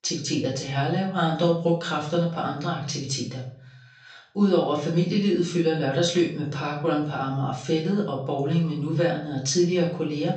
til Herlev, har han dog brugt kræfterne på andre aktiviteter. Udover familielivet fylder lørdagsløb med parkrun på Amager Fællet og bowling med nuværende og tidligere kolleger